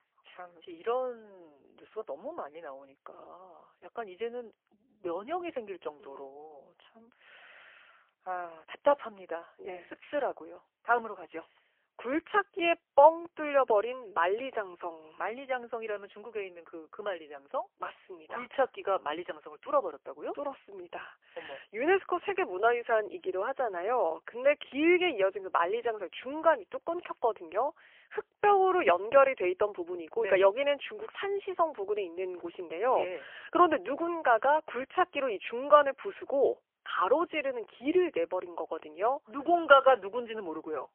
참 이런 뉴스가 너무 많이 나오니까 약간 이제는 면역이 생길 정도로 음. 참아 답답합니다 음. 네, 씁쓸하고요 다음으로 가죠. 굴착기에 뻥 뚫려버린 만리장성. 만리장성이라면 중국에 있는 그그 그 만리장성? 맞습니다. 굴착기가 만리장성을 뚫어버렸다고요? 뚫었습니다. 어머. 유네스코 세계문화유산이기도 하잖아요. 근데 길게 이어진 그 만리장성 중간이 뚜껑 켰거든요. 흙벽으로 연결이 돼있던 부분이고, 네. 그러니까 여기는 중국 산시성 부근에 있는 곳인데요. 네. 그런데 누군가가 굴착기로 이 중간을 부수고. 바로 지르는 길을 내버린 거거든요. 누군가가 누군지는 모르고요.